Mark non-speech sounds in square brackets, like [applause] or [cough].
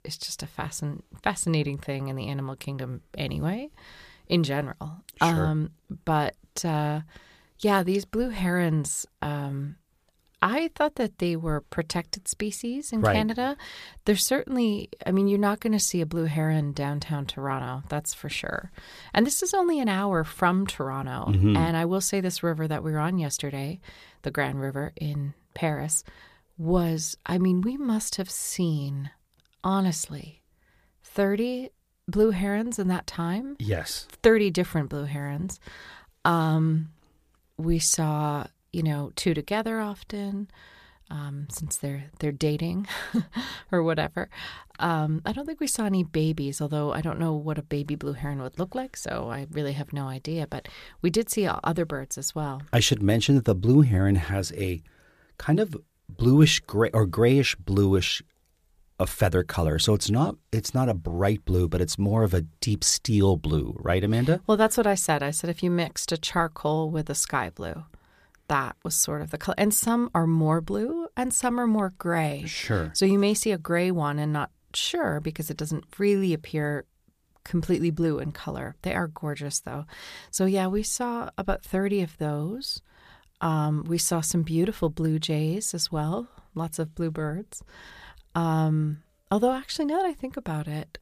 is just a fascin- fascinating thing in the animal kingdom, anyway, in general. Sure. Um, but uh, yeah, these blue herons, um, I thought that they were protected species in right. Canada. They're certainly, I mean, you're not going to see a blue heron downtown Toronto, that's for sure. And this is only an hour from Toronto. Mm-hmm. And I will say, this river that we were on yesterday, the Grand River in Paris, was I mean we must have seen honestly 30 blue herons in that time yes 30 different blue herons um we saw you know two together often um, since they're they're dating [laughs] or whatever um I don't think we saw any babies although I don't know what a baby blue heron would look like so I really have no idea but we did see other birds as well I should mention that the blue heron has a kind of Bluish gray or grayish bluish of feather color. So it's not it's not a bright blue, but it's more of a deep steel blue, right, Amanda? Well that's what I said. I said if you mixed a charcoal with a sky blue, that was sort of the color. And some are more blue and some are more gray. Sure. So you may see a gray one and not sure because it doesn't really appear completely blue in color. They are gorgeous though. So yeah, we saw about thirty of those. Um, we saw some beautiful blue jays as well, lots of blue birds. Um, although, actually, now that I think about it,